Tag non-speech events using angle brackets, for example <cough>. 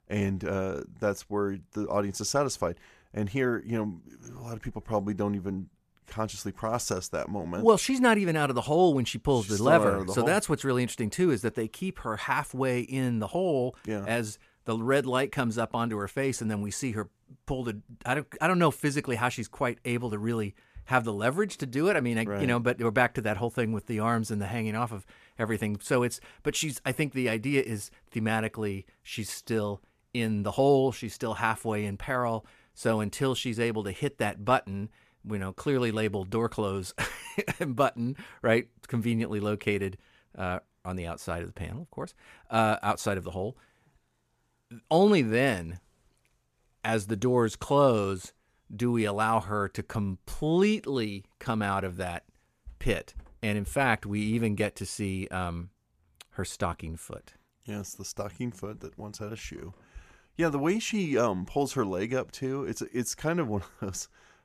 and uh, that's where the audience is satisfied and here you know a lot of people probably don't even consciously process that moment well she's not even out of the hole when she pulls she's the lever the so hole. that's what's really interesting too is that they keep her halfway in the hole yeah. as the red light comes up onto her face, and then we see her pull the. I don't. I don't know physically how she's quite able to really have the leverage to do it. I mean, I, right. you know. But we're back to that whole thing with the arms and the hanging off of everything. So it's. But she's. I think the idea is thematically she's still in the hole. She's still halfway in peril. So until she's able to hit that button, you know, clearly labeled door close <laughs> button, right, it's conveniently located uh, on the outside of the panel, of course, uh, outside of the hole. Only then, as the doors close, do we allow her to completely come out of that pit, and in fact, we even get to see um, her stocking foot. Yes, yeah, the stocking foot that once had a shoe. Yeah, the way she um, pulls her leg up too—it's—it's it's kind of one of those